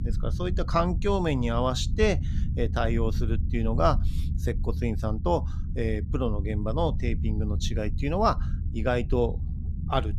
ですからそういった環境面に合わせて、えー、対応するっていうのが、接骨院さんと、え、プロの現場のテーピングの違いっていうのは意外とある